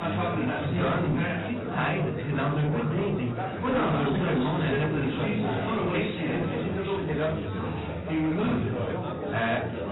Si tu donnes, si tu aides, c'est dans un but d'aider, pas dans un but que le monde achète tes choses. Okay? Mais est-ce que j'ai toujours été là Pas du tout, pas du tout. Euh,